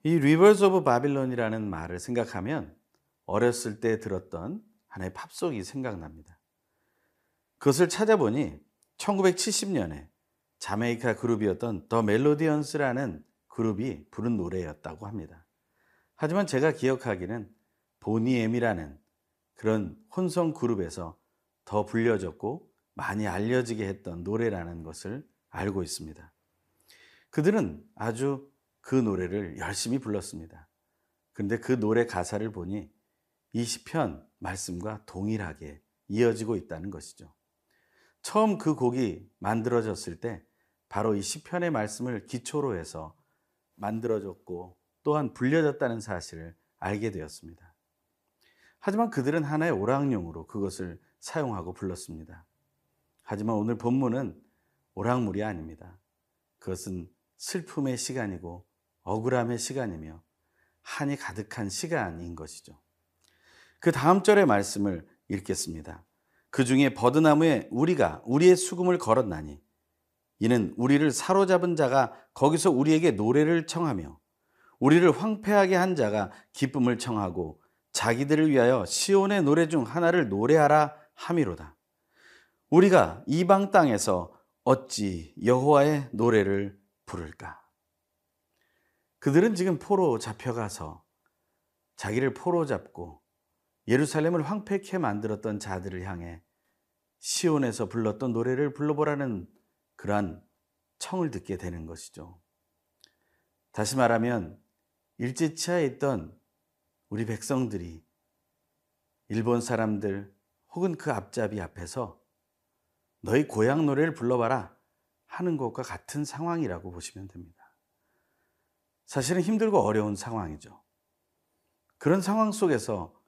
이 리버스 오브 바빌론이라는 말을 생각하면 어렸을 때 들었던 하나의 팝송이 생각납니다. 그것을 찾아보니 1970년에 자메이카 그룹이었던 더 멜로디언스라는 그룹이 부른 노래였다고 합니다. 하지만 제가 기억하기는 보니엠이라는 그런 혼성 그룹에서 더 불려졌고 많이 알려지게 했던 노래라는 것을 알고 있습니다. 그들은 아주 그 노래를 열심히 불렀습니다. 근데 그 노래 가사를 보니 이 시편 말씀과 동일하게 이어지고 있다는 것이죠. 처음 그 곡이 만들어졌을 때 바로 이 시편의 말씀을 기초로 해서 만들어졌고 또한 불려졌다는 사실을 알게 되었습니다. 하지만 그들은 하나의 오락용으로 그것을 사용하고 불렀습니다. 하지만 오늘 본문은 오락물이 아닙니다. 그것은 슬픔의 시간이고 억울함의 시간이며 한이 가득한 시간인 것이죠. 그 다음 절의 말씀을 읽겠습니다. 그중에 버드나무에 우리가 우리의 수금을 걸었나니 이는 우리를 사로잡은 자가 거기서 우리에게 노래를 청하며 우리를 황폐하게 한 자가 기쁨을 청하고 자기들을 위하여 시온의 노래 중 하나를 노래하라 함이로다. 우리가 이방 땅에서 어찌 여호와의 노래를 부를까? 그들은 지금 포로 잡혀가서 자기를 포로 잡고 예루살렘을 황폐케 만들었던 자들을 향해 시온에서 불렀던 노래를 불러보라는 그러한 청을 듣게 되는 것이죠. 다시 말하면 일제치하에 있던 우리 백성들이 일본 사람들 혹은 그 앞잡이 앞에서 너희 고향 노래를 불러봐라 하는 것과 같은 상황이라고 보시면 됩니다. 사실은 힘들고 어려운 상황이죠. 그런 상황 속에서